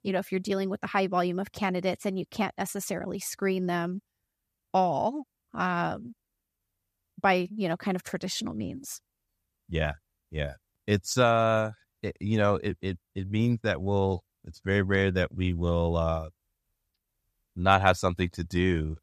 you know if you're dealing with the high volume of candidates and you can't necessarily screen them all um, by you know kind of traditional means yeah yeah it's uh it, you know it, it, it means that we'll it's very rare that we will uh not have something to do